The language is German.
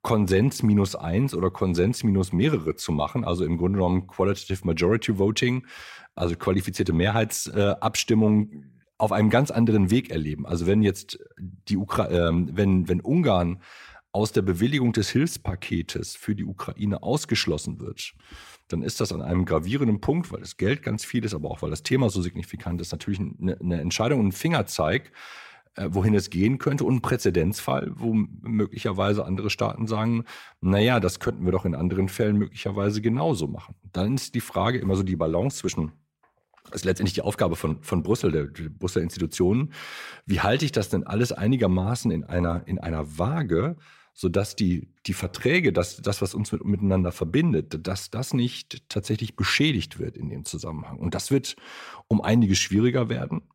Konsens minus eins oder Konsens minus mehrere zu machen, also im Grunde genommen Qualitative Majority Voting, also qualifizierte Mehrheitsabstimmung auf einem ganz anderen Weg erleben. Also wenn jetzt die Ukraine, wenn, wenn Ungarn aus der Bewilligung des Hilfspaketes für die Ukraine ausgeschlossen wird, dann ist das an einem gravierenden Punkt, weil das Geld ganz viel ist, aber auch weil das Thema so signifikant ist, natürlich eine Entscheidung und ein Fingerzeig. Wohin es gehen könnte und ein Präzedenzfall, wo möglicherweise andere Staaten sagen, naja, das könnten wir doch in anderen Fällen möglicherweise genauso machen. Dann ist die Frage immer so die Balance zwischen, das ist letztendlich die Aufgabe von, von Brüssel, der Brüssel Institutionen, wie halte ich das denn alles einigermaßen in einer, in einer Waage, sodass die, die Verträge, das, das, was uns mit, miteinander verbindet, dass das nicht tatsächlich beschädigt wird in dem Zusammenhang. Und das wird um einiges schwieriger werden.